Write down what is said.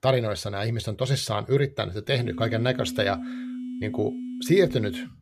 tarinoissa nämä ihmiset on tosissaan yrittänyt että tehnyt ja tehnyt niin kaiken näköistä ja siirtynyt